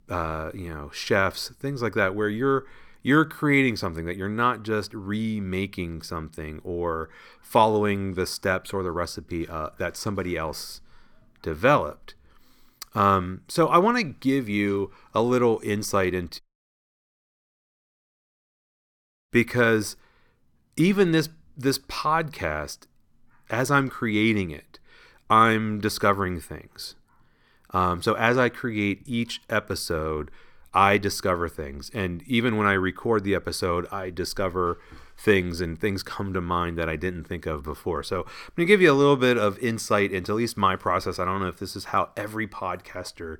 uh, you know, chefs, things like that, where you're. You're creating something that you're not just remaking something or following the steps or the recipe uh, that somebody else developed. Um, so, I want to give you a little insight into Because even this, this podcast, as I'm creating it, I'm discovering things. Um, so, as I create each episode, I discover things. And even when I record the episode, I discover things and things come to mind that I didn't think of before. So I'm going to give you a little bit of insight into at least my process. I don't know if this is how every podcaster